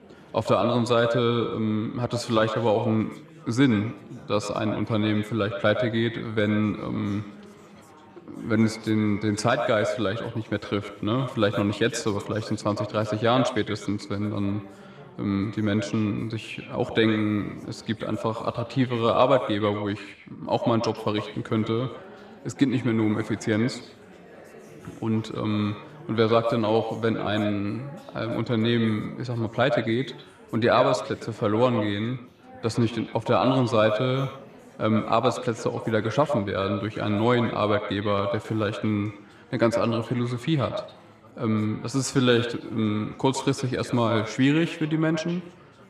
auf der anderen Seite ähm, hat es vielleicht aber auch ein. Sinn, dass ein Unternehmen vielleicht pleite geht, wenn, ähm, wenn es den, den Zeitgeist vielleicht auch nicht mehr trifft. Ne? Vielleicht noch nicht jetzt, aber vielleicht in 20, 30 Jahren spätestens, wenn dann ähm, die Menschen sich auch denken, es gibt einfach attraktivere Arbeitgeber, wo ich auch meinen Job verrichten könnte. Es geht nicht mehr nur um Effizienz. Und, ähm, und wer sagt denn auch, wenn ein, ein Unternehmen ich auch mal pleite geht und die Arbeitsplätze verloren gehen, dass nicht auf der anderen Seite ähm, Arbeitsplätze auch wieder geschaffen werden durch einen neuen Arbeitgeber, der vielleicht ein, eine ganz andere Philosophie hat. Ähm, das ist vielleicht ähm, kurzfristig erstmal schwierig für die Menschen,